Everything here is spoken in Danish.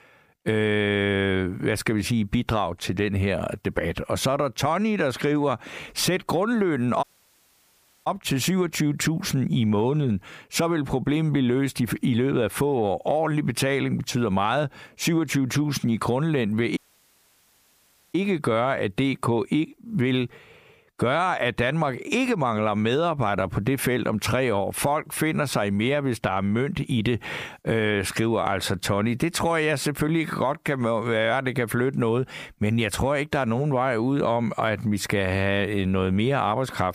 øh, hvad skal vi sige bidrag til den her debat og så er der Tony der skriver sæt grundlønnen op til 27.000 i måneden så vil problemet blive løst i løbet af få år årlig betaling betyder meget 27.000 i grundløn vil ikke gøre at DK ikke vil gør, at Danmark ikke mangler medarbejdere på det felt om tre år. Folk finder sig mere, hvis der er mønt i det, øh, skriver altså Tony. Det tror jeg selvfølgelig godt kan være, at det kan flytte noget, men jeg tror ikke, der er nogen vej ud om, at vi skal have noget mere